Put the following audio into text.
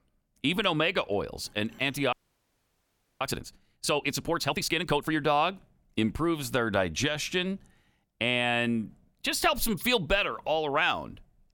even omega oils and antioxidants. So it supports healthy skin and coat for your dog, improves their digestion, and. Just helps them feel better all around.